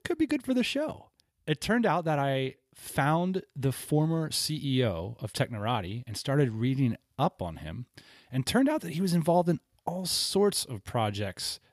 could be good for the show. it turned out that i found the former ceo of technorati and started reading up on him. and turned out that he was involved in all sorts of projects